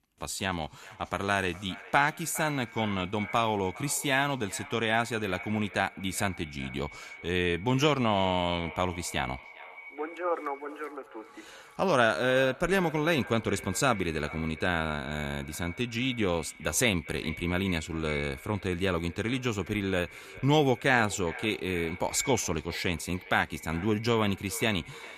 Passiamo a parlare di Pakistan con Don Paolo Cristiano del settore Asia della comunità di Sant'Egidio. Eh, buongiorno Paolo Cristiano. Buongiorno, buongiorno a tutti. Allora, eh, parliamo con lei, in quanto responsabile della comunità eh, di Sant'Egidio, da sempre in prima linea sul fronte del dialogo interreligioso, per il nuovo caso che eh, un po' ha scosso le coscienze in Pakistan. Due giovani cristiani